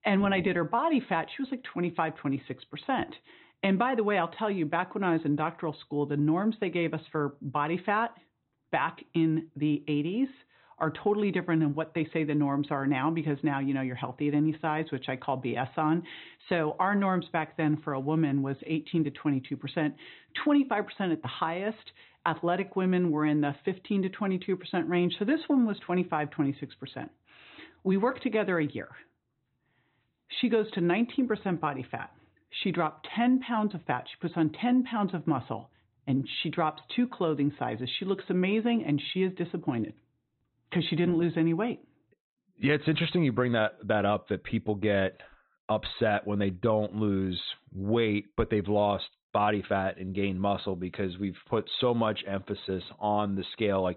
And when I did her body fat, she was like 25, 26%. And by the way, I'll tell you, back when I was in doctoral school, the norms they gave us for body fat back in the 80s are totally different than what they say the norms are now, because now, you know, you're healthy at any size, which I call BS on. So our norms back then for a woman was 18 to 22%, 25% at the highest athletic women were in the 15 to 22% range so this one was 25-26% we worked together a year she goes to 19% body fat she dropped 10 pounds of fat she puts on 10 pounds of muscle and she drops two clothing sizes she looks amazing and she is disappointed because she didn't lose any weight yeah it's interesting you bring that that up that people get upset when they don't lose weight but they've lost body fat and gain muscle because we've put so much emphasis on the scale